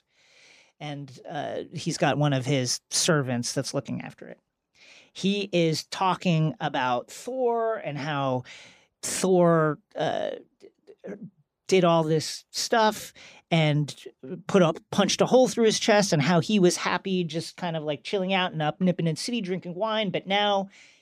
And, uh, he's got one of his servants that's looking after it. He is talking about Thor and how Thor, uh, did all this stuff and put up punched a hole through his chest and how he was happy, just kind of like chilling out and up nipping in city drinking wine. but now